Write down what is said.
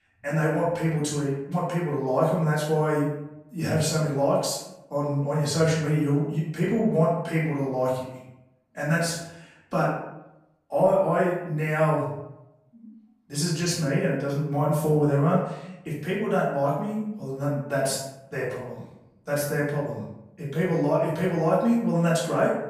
and they want people to want people to like them and that's why you have so many likes on on your social media you, you, people want people to like you and that's but i, I now this is just me, and it doesn't mightn't fall with everyone. If people don't like me, well, then that's their problem. That's their problem. If people like if people like me, well, then that's great.